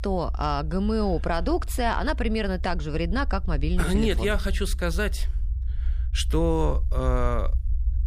ГМО продукция, она примерно так же вредна, как мобильная телефон? Нет, я хочу сказать, что